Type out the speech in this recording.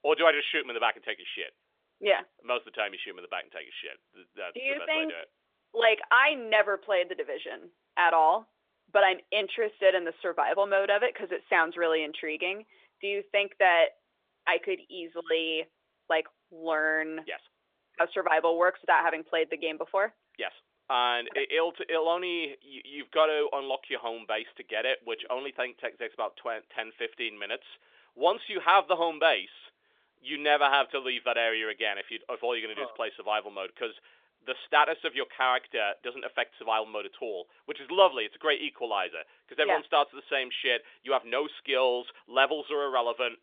Or do I just shoot him in the back and take his shit? Yeah. Most of the time you shoot him in the back and take a shit. That's do you the best think? Way to do it. Like, I never played The Division at all, but I'm interested in the survival mode of it because it sounds really intriguing. Do you think that I could easily like, learn yes. how survival works without having played the game before? Yes. And okay. it, it'll, it'll only, you, you've got to unlock your home base to get it, which only think, takes about 20, 10, 15 minutes. Once you have the home base, you never have to leave that area again if, you'd, if all you're going to do huh. is play survival mode because the status of your character doesn't affect survival mode at all, which is lovely. It's a great equalizer because everyone yeah. starts with the same shit. You have no skills, levels are irrelevant.